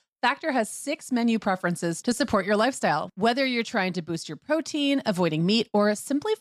Factor has six menu preferences to support your lifestyle, whether you're trying to boost your protein, avoiding meat, or simply